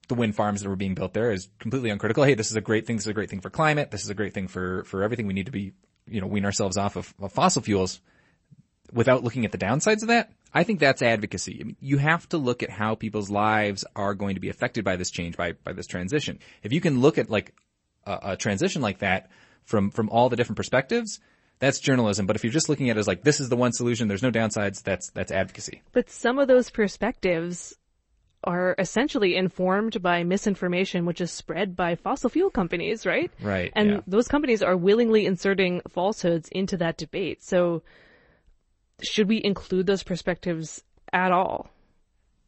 the wind farms that were being built there is completely uncritical. Hey, this is a great thing. This is a great thing for climate. This is a great thing for for everything. We need to be, you know, wean ourselves off of of fossil fuels, without looking at the downsides of that, I think that's advocacy. You have to look at how people's lives are going to be affected by this change, by by this transition. If you can look at like a transition like that from from all the different perspectives—that's journalism. But if you're just looking at it as like this is the one solution, there's no downsides—that's that's advocacy. But some of those perspectives are essentially informed by misinformation, which is spread by fossil fuel companies, right? Right. And yeah. those companies are willingly inserting falsehoods into that debate. So should we include those perspectives at all?